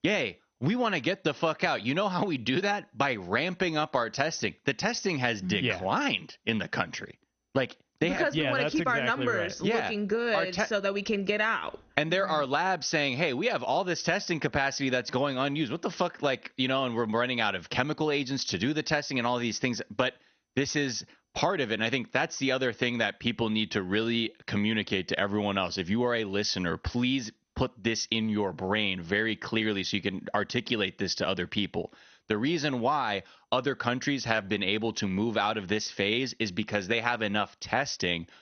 "Yay, we want to get the fuck out," you know how we do that by ramping up our testing. The testing has declined yeah. in the country, like they because have, we yeah, want to keep our exactly numbers right. looking yeah. good te- so that we can get out. And there mm. are labs saying, "Hey, we have all this testing capacity that's going unused. What the fuck? Like you know, and we're running out of chemical agents to do the testing and all these things." But this is. Part of it. And I think that's the other thing that people need to really communicate to everyone else. If you are a listener, please put this in your brain very clearly so you can articulate this to other people. The reason why other countries have been able to move out of this phase is because they have enough testing